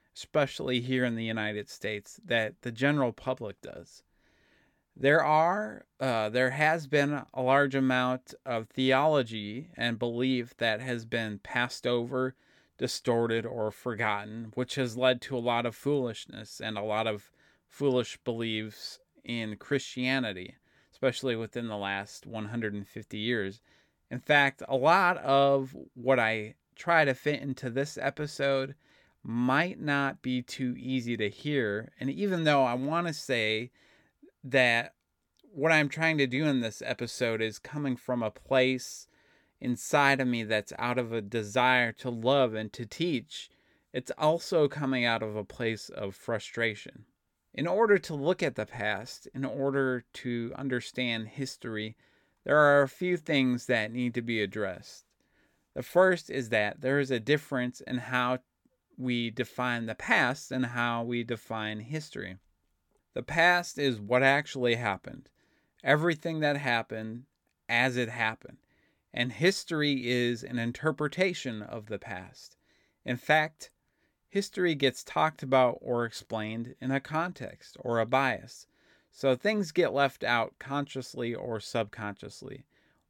especially here in the United States, that the general public does. There are, uh, there has been a large amount of theology and belief that has been passed over, distorted or forgotten, which has led to a lot of foolishness and a lot of foolish beliefs in Christianity. Especially within the last 150 years. In fact, a lot of what I try to fit into this episode might not be too easy to hear. And even though I want to say that what I'm trying to do in this episode is coming from a place inside of me that's out of a desire to love and to teach, it's also coming out of a place of frustration. In order to look at the past, in order to understand history, there are a few things that need to be addressed. The first is that there is a difference in how we define the past and how we define history. The past is what actually happened, everything that happened as it happened. And history is an interpretation of the past. In fact, History gets talked about or explained in a context or a bias. So things get left out consciously or subconsciously.